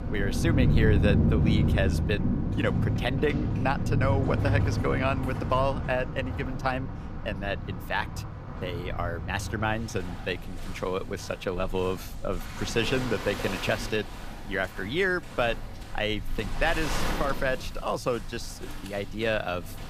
we are assuming here that the league has been you know pretending not to know what the heck is going on with the ball at any given time and that in fact they are masterminds and they can control it with such a level of of precision that they can adjust it year after year but I think that is far-fetched. Also just the idea of,